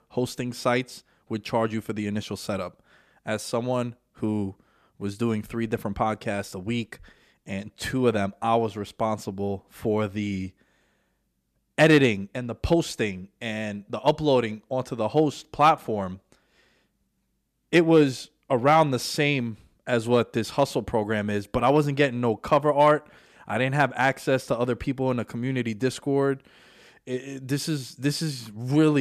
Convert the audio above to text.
hosting sites would charge you for the initial setup as someone who was doing three different podcasts a week and two of them i was responsible for the editing and the posting and the uploading onto the host platform it was around the same as what this hustle program is but i wasn't getting no cover art i didn't have access to other people in a community discord it, it, this is this is